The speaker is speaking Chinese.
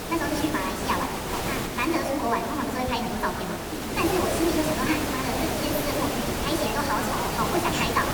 那时候是去马来西亚玩的时候啊，难得出国玩，通常不是会拍很多照片吗？嗯，但是我心里又想说啊，妈的，这几天吃的这么肥，拍起来都好丑，好不想拍照